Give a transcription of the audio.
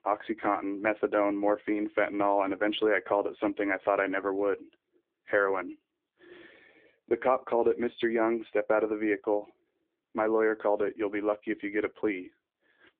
Oxycontin, methadone, morphine, fentanyl, and eventually I called it something I thought I never would heroin. The cop called it, Mr. Young, step out of the vehicle. My lawyer called it, you'll be lucky if you get a plea.